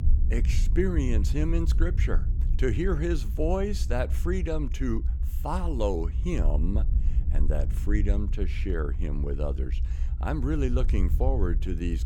Experience him in scripture, to hear his voice, that freedom to follow him. And that freedom to share him with others. I'm really looking forward to these